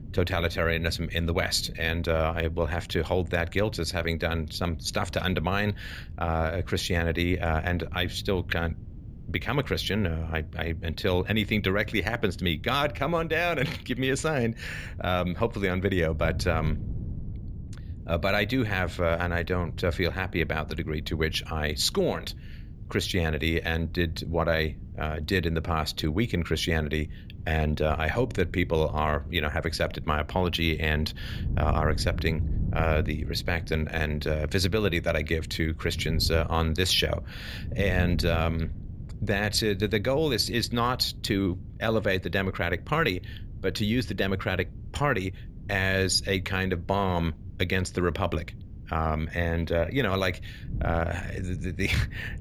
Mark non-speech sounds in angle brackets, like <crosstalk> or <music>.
totalitarianism in the West. And uh, I will have to hold that guilt as having done some stuff to undermine uh, Christianity. Uh, and i still can't become a Christian. Uh, I, I until anything directly happens to me, God, come on down and <laughs> give me a sign. Um, Hopefully on video, but. um, uh, but I do have uh, and I don't uh, feel happy about the degree to which I scorned Christianity and did what I uh, did in the past to weaken Christianity. And uh, I hope that people are, you know, have accepted my apology and uh, are accepting uh, the respect and, and uh, visibility that I give to Christians uh, on this show. And um, that uh, the goal is, is not to elevate the Democratic Party, but to use the Democratic Party as a kind of bomb. Against the Republic, um, and uh, you know, like uh,